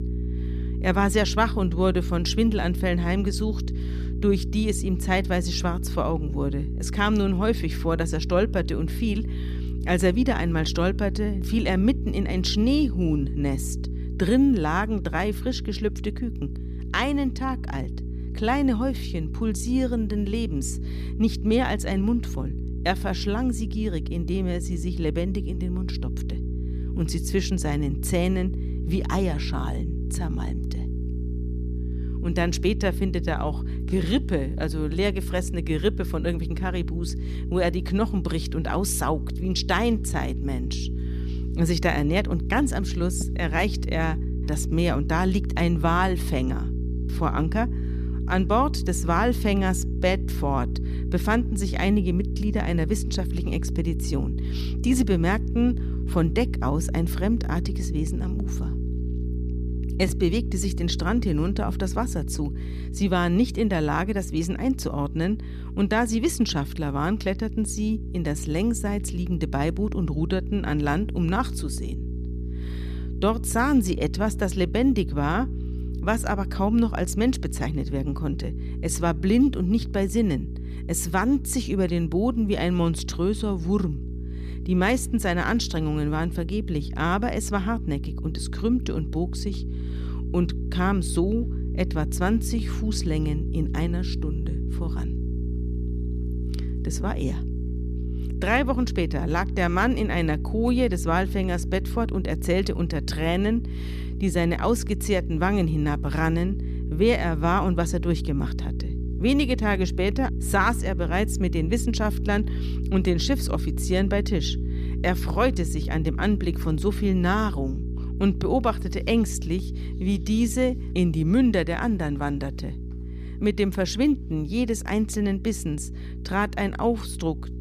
Er war sehr schwach und wurde von Schwindelanfällen heimgesucht, durch die es ihm zeitweise schwarz vor Augen wurde. Es kam nun häufig vor, dass er stolperte und fiel. Als er wieder einmal stolperte, fiel er mitten in ein Schneehuhn-Nest. Drin lagen drei frisch geschlüpfte Küken. Einen Tag alt. Kleine Häufchen pulsierenden Lebens. Nicht mehr als ein Mund voll. Er verschlang sie gierig, indem er sie sich lebendig in den Mund stopfte und sie zwischen seinen Zähnen wie Eierschalen zermalmte. Und dann später findet er auch Gerippe, also leergefressene Gerippe von irgendwelchen Karibus, wo er die Knochen bricht und aussaugt wie ein Steinzeitmensch. Er sich da ernährt und ganz am Schluss erreicht er das Meer und da liegt ein Walfänger vor Anker. An Bord des Walfängers Bedford befanden sich einige Mitglieder einer wissenschaftlichen Expedition. Diese bemerkten, von Deck aus ein fremdartiges Wesen am Ufer. Es bewegte sich den Strand hinunter auf das Wasser zu. Sie waren nicht in der Lage, das Wesen einzuordnen, und da sie Wissenschaftler waren, kletterten sie in das längsseits liegende Beiboot und ruderten an Land, um nachzusehen. Dort sahen sie etwas, das lebendig war, was aber kaum noch als Mensch bezeichnet werden konnte. Es war blind und nicht bei Sinnen. Es wand sich über den Boden wie ein monströser Wurm. Die meisten seiner Anstrengungen waren vergeblich, aber es war hartnäckig und es krümmte und bog sich und kam so etwa 20 Fußlängen in einer Stunde voran. Das war er. Drei Wochen später lag der Mann in einer Koje des Walfängers Bedford und erzählte unter Tränen, die seine ausgezehrten Wangen hinabrannen, wer er war und was er durchgemacht hatte. Wenige Tage später saß er bereits mit den Wissenschaftlern und den Schiffsoffizieren bei Tisch. Er freute sich an dem Anblick von so viel Nahrung und beobachtete ängstlich, wie diese in die Münder der andern wanderte. Mit dem Verschwinden jedes einzelnen Bissens trat ein Ausdruck